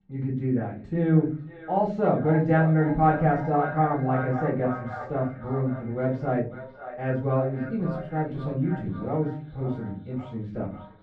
you could do that too also go to down and nerdy like i said got some stuff brewing for the website as well. It was even subscribed to us on YouTube. We always post some interesting stuff